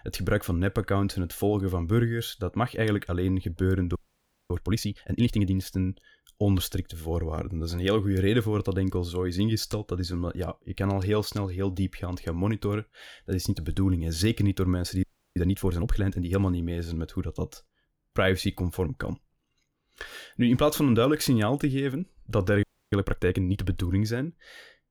het gebruik van nepaccounts en het volgen van burgers, dat mag eigenlijk alleen gebeuren door politie en inlichtingendiensten. Onder strikte voorwaarden. Dat is een hele goede reden voor dat dat enkel zo is ingesteld. Dat is een, ja, je kan al heel snel, heel diepgaand gaan monitoren. Dat is niet de bedoeling. En zeker niet door mensen die daar niet voor zijn opgeleid en die helemaal niet mee zijn met hoe dat, dat privacy-conform kan. Nu, in plaats van een duidelijk signaal te geven dat dergelijke praktijken niet de bedoeling zijn,